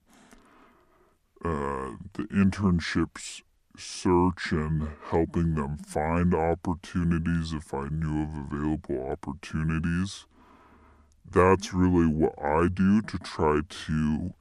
uh, the internships search and helping them find opportunities if i knew of available opportunities that's really what I do to try to